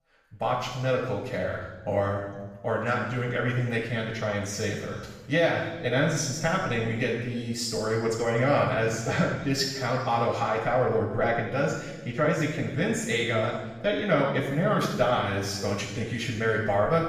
botched medical care or or not doing everything they can to try and save her. Yeah, and as this is happening, we get the story of what's going on. As the Discount Auto High Tower Lord Bracken does, he tries to convince Aegon that you know, if Neros dies, don't you think you should marry Barba?